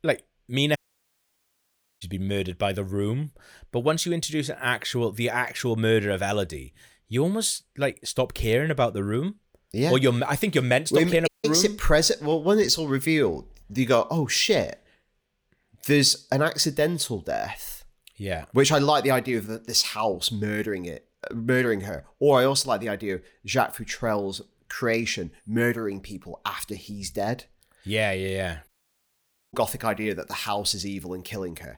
like, Mina she's been murdered by the room. But once you introduce an actual, the actual murder of Elodie. You almost like stop caring about the room, yeah. Or you i think you're meant to stop it, caring it about the It makes it present. Well, when it's all revealed, you go, "Oh shit!" There's an accidental death, yeah. Which I like the idea of this house murdering it, uh, murdering her. Or I also like the idea of Jacques futrelle's creation murdering people after he's dead. Yeah, yeah, yeah. Like cool gothic idea that the house is evil and killing her.